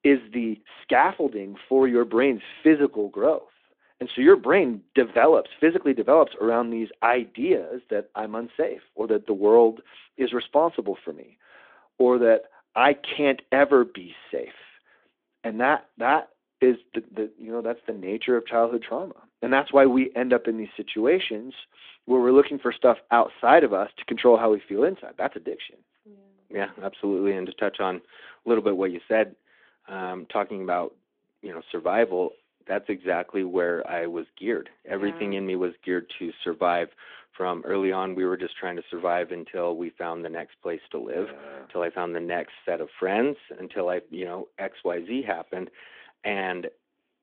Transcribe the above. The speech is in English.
is the scaffolding for your brain's physical growth. And so your brain develops, physically develops around these ideas that I'm unsafe, or that the world is responsible for me, or that I can't ever be safe. And that, that, is the, the you know that's the nature of childhood trauma, and that's why we end up in these situations where we're looking for stuff outside of us to control how we feel inside. That's addiction. Yeah, absolutely. And to touch on a little bit what you said, um, talking about you know survival, that's exactly where I was geared. Everything yeah. in me was geared to survive. From early on, we were just trying to survive until we found the next place to live, yeah. until I found the next set of friends, until I you know X Y Z happened. And